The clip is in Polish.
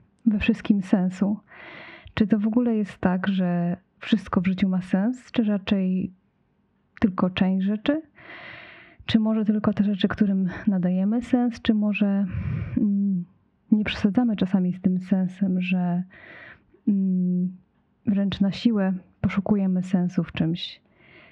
we wszystkim sensu. Czy to w ogóle jest tak, że wszystko w życiu ma sens, czy raczej tylko część rzeczy? Czy może tylko te rzeczy, którym nadajemy sens? Czy może. Mm, nie przesadzamy czasami z tym sensem, że wręcz na siłę poszukujemy sensu w czymś,